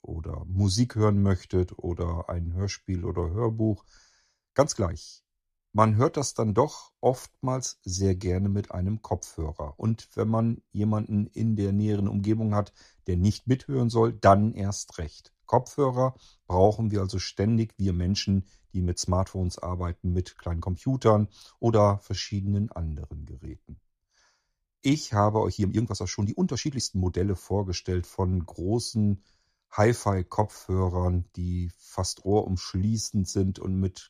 oder Musik hören möchtet oder ein Hörspiel oder Hörbuch, ganz gleich. Man hört das dann doch oftmals sehr gerne mit einem Kopfhörer. Und wenn man jemanden in der näheren Umgebung hat, der nicht mithören soll, dann erst recht. Kopfhörer brauchen wir also ständig, wir Menschen, die mit Smartphones arbeiten, mit kleinen Computern oder verschiedenen anderen Geräten. Ich habe euch hier im Irgendwas auch schon die unterschiedlichsten Modelle vorgestellt: von großen Hi-Fi-Kopfhörern, die fast rohrumschließend sind und mit